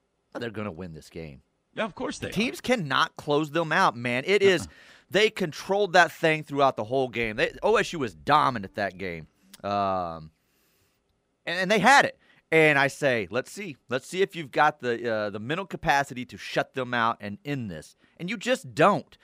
oh, "They're going to win this game." Yeah, of course they. The are. Teams cannot close them out, man. It is they controlled that thing throughout the whole game. They, OSU was dominant that game, um, and, and they had it. And I say, let's see, let's see if you've got the uh, the mental capacity to shut them out and end this. And you just don't.